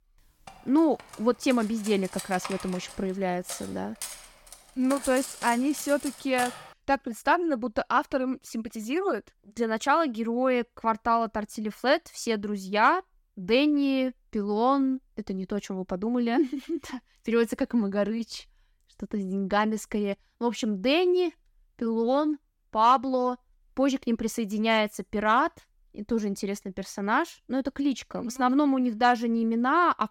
Ну, вот тема безделья как раз в этом очень проявляется, да. Ну, то есть они все-таки так представлено, будто автор им симпатизирует. Для начала герои квартала Тортили Флэт. все друзья, Дэнни, Пилон, это не то, о чем вы подумали, переводится как Магарыч, что-то с деньгами скорее. В общем, Дэнни, Пилон, Пабло, позже к ним присоединяется Пират, и тоже интересный персонаж, но это кличка. В основном у них даже не имена, а